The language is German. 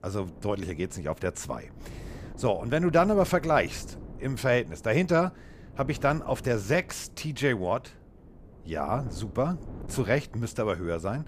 Also deutlicher geht es nicht auf der 2. So, und wenn du dann aber vergleichst im Verhältnis dahinter, habe ich dann auf der 6 TJ Watt, ja, super. Zu Recht müsste aber höher sein.